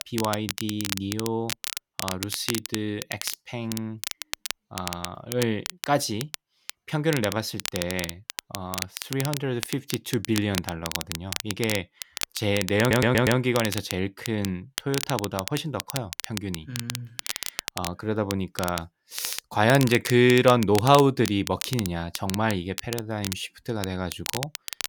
BYD, n 오 o 루시드, 엑스팽 어, 까지 평균을 내봤을 때 어~ 스52 밀리언 달러거든요. 이게 제 내연기관에서 제일 큰 토요타보다 훨씬 더 커요. 평균이. 음. 어~ 그러다 보니까 과연 이제 그런 노하우들이 먹히느냐. 정말 이게 패러다임 시프트가 돼가지고